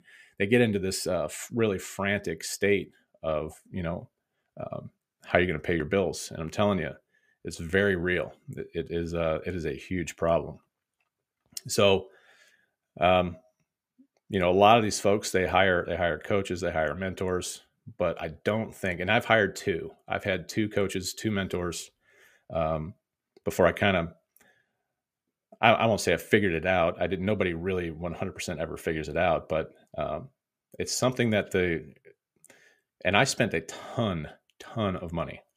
they get into this uh, really frantic state. Of you know um, how you're going to pay your bills, and I'm telling you, it's very real. It is a it is a huge problem. So, um, you know, a lot of these folks they hire they hire coaches, they hire mentors, but I don't think, and I've hired two. I've had two coaches, two mentors um, before. I kind of I, I won't say I figured it out. I didn't, nobody really 100% ever figures it out, but um, it's something that the and i spent a ton ton of money